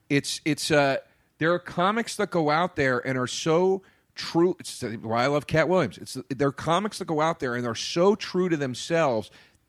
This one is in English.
It's it's uh. There are comics that go out there and are so true. It's why I love Cat Williams. It's there are comics that go out there and are so true to themselves.